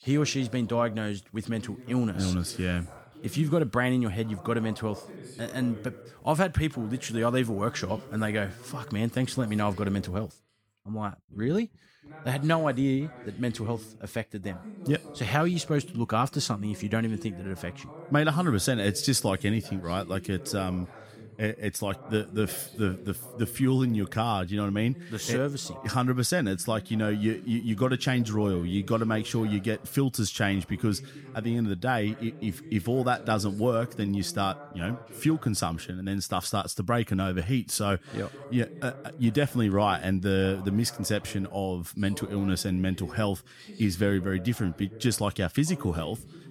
he or she's been diagnosed with mental illness. Illness, yeah. If you've got a brain in your head, you've got a mental health. And, and but I've had people literally, I leave a workshop and they go, "Fuck, man, thanks for letting me know I've got a mental health." I'm like, really? They had no idea that mental health affected them. Yep. So how are you supposed to look after something if you don't even think that it affects you? Mate, hundred percent. It's just like anything, right? Like it's um it's like the the, the the the fuel in your car. Do you know what I mean? The servicing, hundred percent. It, it's like you know you you you've got to change oil. You got to make sure you get filters changed because at the end of the day, if if all that doesn't work, then you start you know fuel consumption and then stuff starts to break and overheat. So yep. yeah, uh, you're definitely right. And the the misconception of mental illness and mental health is very very different. But just like our physical health,